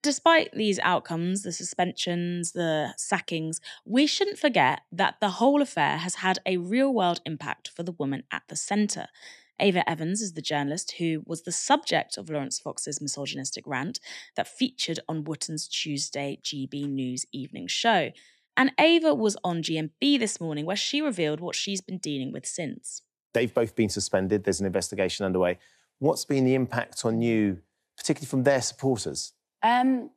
despite these outcomes, the suspensions, the sackings, we shouldn't forget that the whole affair has had a real-world impact for the woman at the center. Ava Evans is the journalist who was the subject of Lawrence Fox's misogynistic rant that featured on Wootton's Tuesday GB News Evening Show. And Ava was on GMB this morning where she revealed what she's been dealing with since. They've both been suspended. There's an investigation underway. What's been the impact on you? Particularly from their supporters. Um,